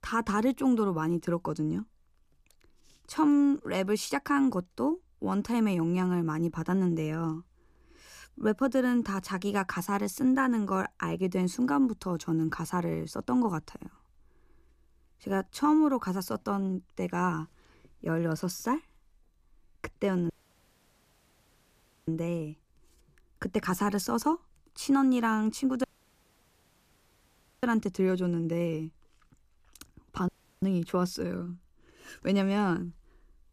다 다를 정도로 많이 들었거든요. 처음 랩을 시작한 것도 원 타임의 영향을 많이 받았는데요. 래퍼들은 다 자기가 가사를 쓴다는 걸 알게 된 순간부터 저는 가사를 썼던 것 같아요. 제가 처음으로 가사 썼던 때가 16살? 그때였는데 그때 가사를 써서 친언니랑 친구들한테 들려줬는데 반응이 좋았어요. 왜냐면